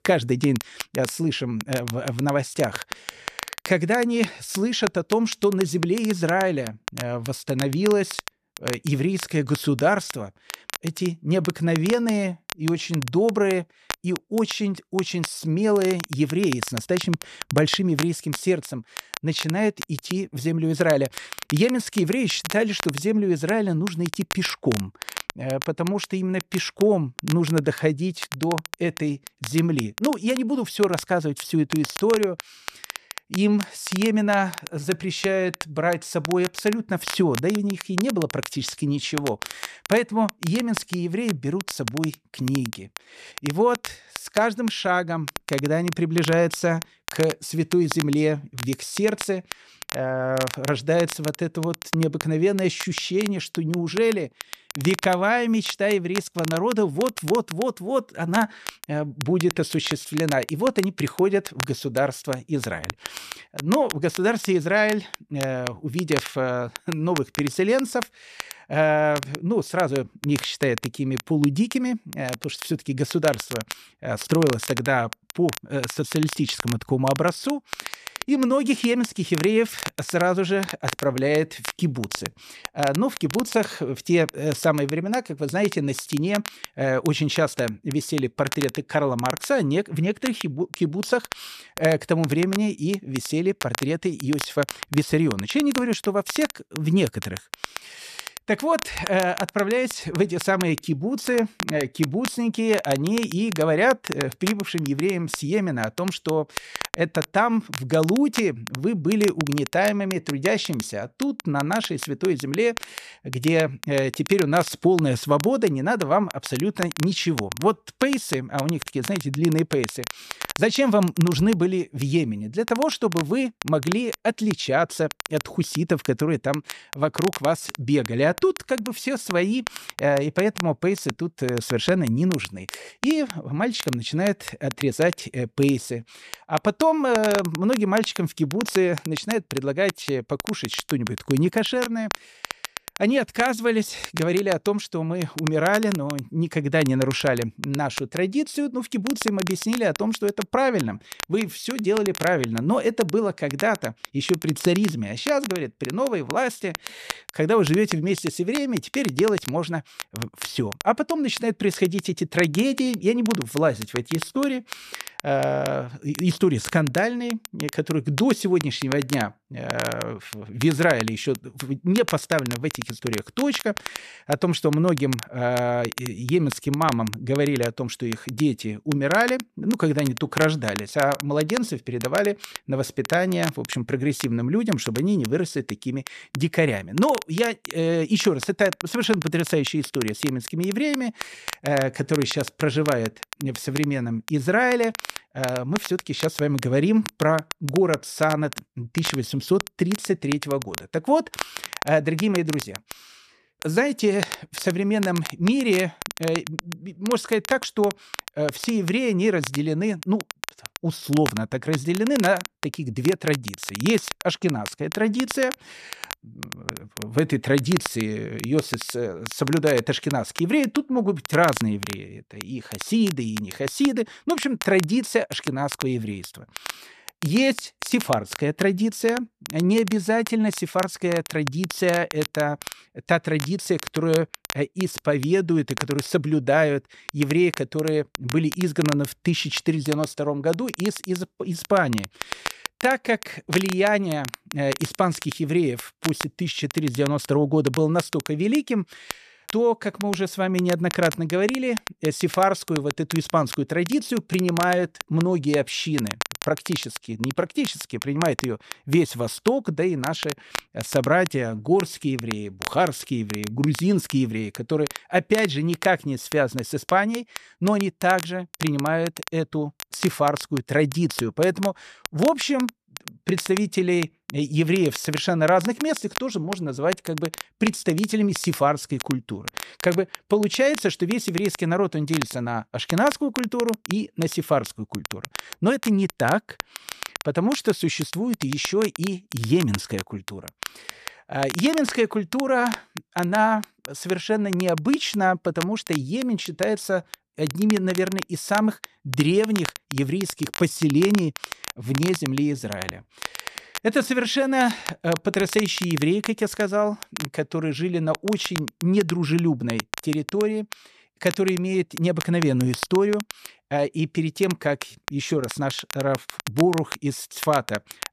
каждый день слышим в, в новостях, когда они слышат о том, что на земле Израиля восстановилось еврейское государство, эти необыкновенные и очень добрые и очень-очень смелые евреи с настоящим большим еврейским сердцем начинают идти в землю Израиля. Йеменские евреи считали, что в землю Израиля нужно идти пешком, потому что именно пешком нужно доходить до этой земли. Ну, я не буду все рассказывать, всю эту историю. Им с Йемена запрещают брать с собой абсолютно все, да и у них и не было практически ничего. Поэтому йеменские евреи берут с собой книги. И вот с каждым шагом, когда они приближаются к святой земле, в их сердце, рождается вот это вот необыкновенное ощущение, что неужели вековая мечта еврейского народа, вот, вот, вот, вот она будет осуществлена. И вот они приходят в государство Израиль. Но в государстве Израиль, увидев новых переселенцев, ну, сразу их считают такими полудикими, потому что все-таки государство строилось тогда по социалистическому такому образцу. И многих еменских евреев сразу же отправляет в кибуцы. Но в кибуцах в те самые времена, как вы знаете, на стене очень часто висели портреты Карла Маркса. В некоторых кибуцах к тому времени и висели портреты Иосифа Виссарионовича. Я не говорю, что во всех, в некоторых. Так вот, отправляясь в эти самые кибуцы, кибуцники, они и говорят прибывшим евреям с Йемена о том, что это там, в Галуте, вы были угнетаемыми, трудящимися, а тут, на нашей святой земле, где теперь у нас полная свобода, не надо вам абсолютно ничего. Вот пейсы, а у них такие, знаете, длинные пейсы, зачем вам нужны были в Йемене? Для того, чтобы вы могли отличаться от хуситов, которые там вокруг вас бегали. А тут как бы все свои, и поэтому пейсы тут совершенно не нужны. И мальчикам начинают отрезать пейсы. А потом многим мальчикам в кибуце начинают предлагать покушать что-нибудь такое некошерное. Они отказывались, говорили о том, что мы умирали, но никогда не нарушали нашу традицию. Но в кибуце им объяснили о том, что это правильно. Вы все делали правильно. Но это было когда-то, еще при царизме. А сейчас, говорят, при новой власти, когда вы живете вместе с евреями, теперь делать можно все. А потом начинают происходить эти трагедии. Я не буду влазить в эти истории. Э, истории скандальные, которых до сегодняшнего дня э, в, в Израиле еще не поставлена в этих историях точка, о том, что многим э, еменским мамам говорили о том, что их дети умирали, ну, когда они только рождались, а младенцев передавали на воспитание, в общем, прогрессивным людям, чтобы они не выросли такими дикарями. Но я, э, еще раз, это совершенно потрясающая история с еменскими евреями, э, которые сейчас проживают в современном Израиле мы все-таки сейчас с вами говорим про город Санат 1833 года. Так вот, дорогие мои друзья, знаете, в современном мире, можно сказать так, что все евреи, они разделены, ну, Условно так разделены на таких две традиции: есть Ашкенавская традиция. В этой традиции соблюдают ашкинаские евреи. Тут могут быть разные евреи это и хасиды, и не хасиды. Ну, в общем, традиция ашкенавского еврейства. Есть сифарская традиция. Не обязательно сифарская традиция это та традиция, которая исповедуют и которые соблюдают евреи, которые были изгнаны в 1492 году из Испании. Так как влияние испанских евреев после 1492 года было настолько великим, то, как мы уже с вами неоднократно говорили, сифарскую вот эту испанскую традицию принимают многие общины практически не практически принимает ее весь восток, да и наши собратья горские евреи, бухарские евреи, грузинские евреи, которые опять же никак не связаны с Испанией, но они также принимают эту сифарскую традицию. Поэтому, в общем, представителей евреев совершенно разных мест, их тоже можно назвать как бы представителями сифарской культуры. Как бы получается, что весь еврейский народ, он делится на ашкенадскую культуру и на сифарскую культуру. Но это не так, потому что существует еще и еменская культура. Йеменская культура, она совершенно необычна, потому что Йемен считается одними, наверное, из самых древних еврейских поселений вне земли Израиля. Это совершенно потрясающие евреи, как я сказал, которые жили на очень недружелюбной территории, которая имеет необыкновенную историю. И перед тем, как еще раз наш Раф Борух из Цфата